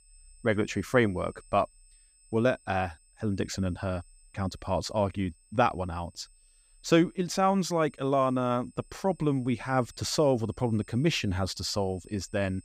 regulatory framework. but we'll let uh, helen dixon and her. Counterparts argued that one out. So it sounds like, Alana, the problem we have to solve, or the problem the Commission has to solve, is then